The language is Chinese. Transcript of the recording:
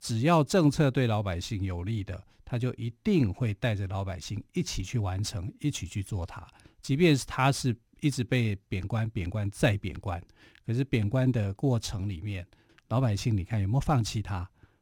只要政策对老百姓有利的，他就一定会带着老百姓一起去完成，一起去做他即便是他是。一直被贬官，贬官再贬官，可是贬官的过程里面，老百姓你看有没有放弃他